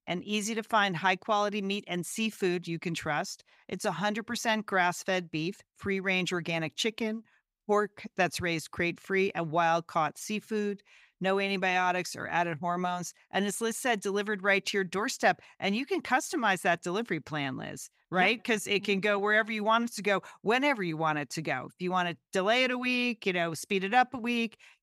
and easy to find high quality meat and seafood you can trust. It's 100% grass fed beef, free range organic chicken pork that's raised crate-free and wild-caught seafood no antibiotics or added hormones and as liz said delivered right to your doorstep and you can customize that delivery plan liz right because yep. it can go wherever you want it to go whenever you want it to go if you want to delay it a week you know speed it up a week